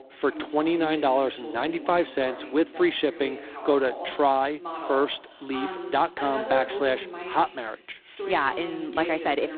for $29.95 with free shipping go to tryfirstleaf.com backslash Hot marriage. Yeah. And like I said, if